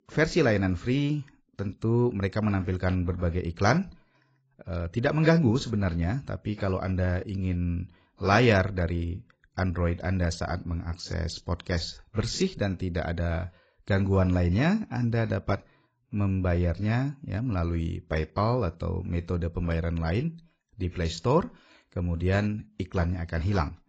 versi layanan free, tentu mereka menampilkan berbagai iklan. Eh, tidak mengganggu sebenarnya, tapi kalau anda ingin layar dari Android anda saat mengakses podcast bersih dan tidak ada gangguan lainnya, anda dapat membayarnya ya melalui PayPal atau metode pembayaran lain di Play Store. Kemudian iklannya akan hilang.